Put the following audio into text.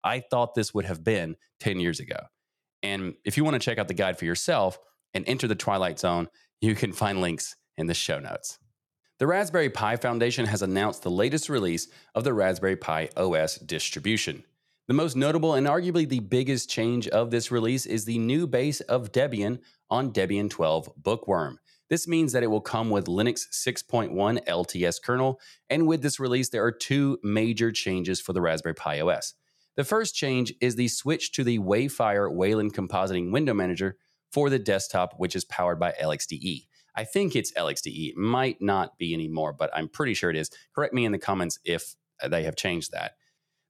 I thought this would have been 10 years ago. And if you want to check out the guide for yourself and enter the Twilight Zone, you can find links in the show notes. The Raspberry Pi Foundation has announced the latest release of the Raspberry Pi OS distribution. The most notable and arguably the biggest change of this release is the new base of Debian on Debian 12 Bookworm. This means that it will come with Linux 6.1 LTS kernel. And with this release, there are two major changes for the Raspberry Pi OS. The first change is the switch to the Wayfire Wayland compositing window manager for the desktop, which is powered by LXDE. I think it's LXDE, it might not be anymore, but I'm pretty sure it is. Correct me in the comments if they have changed that.